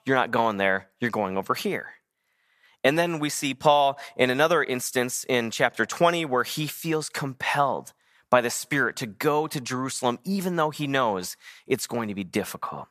you're not going there, you're going over here. And then we see Paul in another instance in chapter 20 where he feels compelled by the Spirit to go to Jerusalem, even though he knows it's going to be difficult.